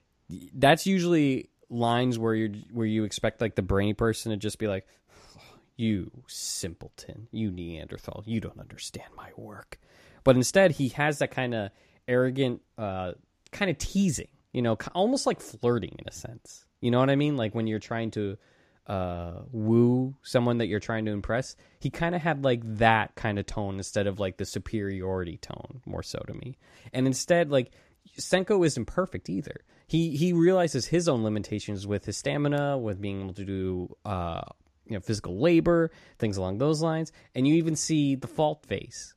that's usually lines where you're where you expect like the brainy person to just be like, you simpleton, you neanderthal, you don't understand my work, but instead he has that kind of arrogant uh kind of teasing you know almost like flirting in a sense, you know what I mean like when you're trying to uh woo someone that you're trying to impress, he kind of had like that kind of tone instead of like the superiority tone more so to me, and instead like senko isn't perfect either he he realizes his own limitations with his stamina with being able to do uh you know physical labor things along those lines and you even see the fault face